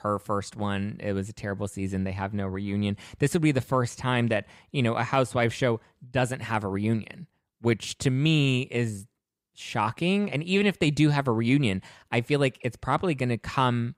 first one. It was a terrible season. They have no reunion. This would be the first time that, you know, a housewife show doesn't have a reunion, which to me is shocking. And even if they do have a reunion, I feel like it's probably going to come